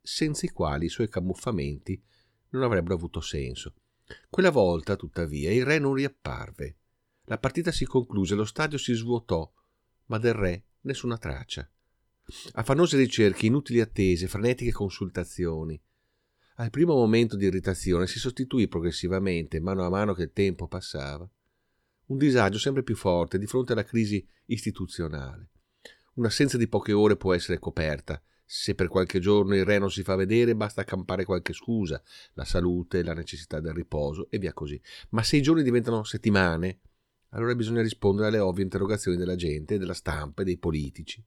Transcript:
senza i quali i suoi camuffamenti non avrebbero avuto senso. Quella volta, tuttavia, il re non riapparve. La partita si concluse, lo stadio si svuotò, ma del re nessuna traccia. Affanose ricerche, inutili attese, frenetiche consultazioni. Al primo momento di irritazione si sostituì progressivamente, mano a mano che il tempo passava, un disagio sempre più forte di fronte alla crisi istituzionale. Un'assenza di poche ore può essere coperta. Se per qualche giorno il re non si fa vedere, basta accampare qualche scusa, la salute, la necessità del riposo e via così. Ma se i giorni diventano settimane, allora bisogna rispondere alle ovvie interrogazioni della gente, della stampa e dei politici.